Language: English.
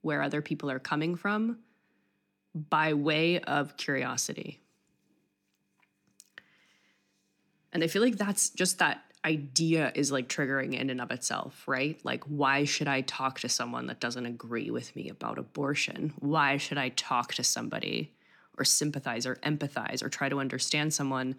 where other people are coming from by way of curiosity. And I feel like that's just that idea is like triggering in and of itself, right? Like, why should I talk to someone that doesn't agree with me about abortion? Why should I talk to somebody or sympathize or empathize or try to understand someone